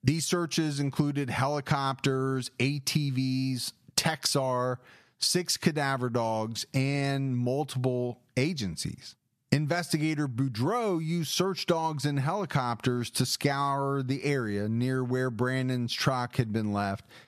These searches included helicopters, ATVs, Texar, six cadaver dogs, and multiple agencies. Investigator Boudreau used search dogs and helicopters to scour the area near where Brandon's truck had been left.